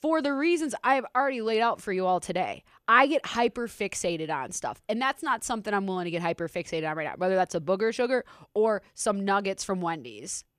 the reasons I have already laid out for you all today. I get hyper fixated on stuff. And that's not something I'm willing to get hyper fixated on right now, whether that's a booger sugar or some nuggets from Wendy's.